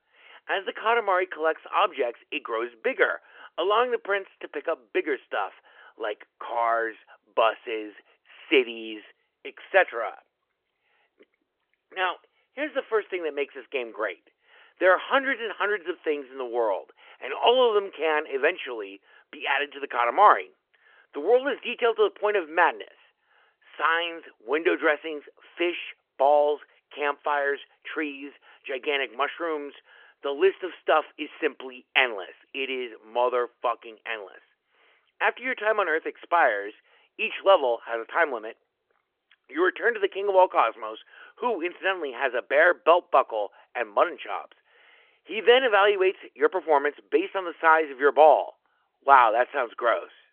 As the Katamari collects objects, it grows bigger, allowing the prince to pick up bigger stuff like cars, buses. Cities, etc. Now, here's the first thing that makes this game great. There are hundreds and hundreds of things in the world, and all of them can eventually be added to the Katamari. The world is detailed to the point of madness. Signs, window dressings, fish, balls, campfires, trees, gigantic mushrooms. The list of stuff is simply endless. It is motherfucking endless. After your time on Earth expires, each level has a time limit. You return to the king of all cosmos, who incidentally has a bare belt buckle and mutton chops. He then evaluates your performance based on the size of your ball. Wow, that sounds gross.